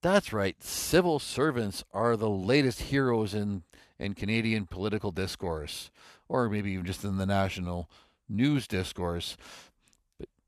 That's right. Civil servants are the latest heroes in, in Canadian political discourse, or maybe even just in the national news discourse. But,